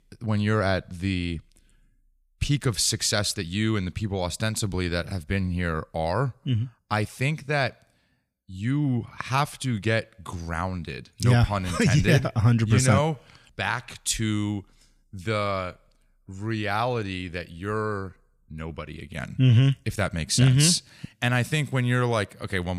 when you're at the peak of success that you and the people ostensibly that have been here are, mm-hmm. I think that you have to get grounded no yeah. pun intended yeah, 100%. you know back to the reality that you're nobody again mm-hmm. if that makes sense mm-hmm. and i think when you're like okay